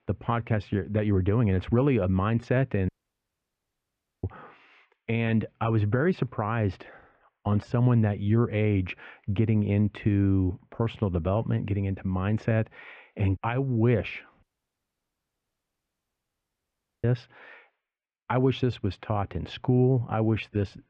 the podcast you're, that you were doing, and it's really a mindset, and and I was very surprised on someone that your age getting into personal development, getting into mindset, and I wish this. I wish this was taught in school. I wish this